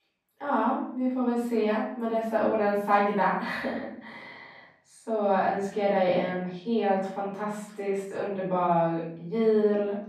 ja, vi får väl se med dessa orden sagda. Så önskar jag dig en helt fantastiskt underbar jul.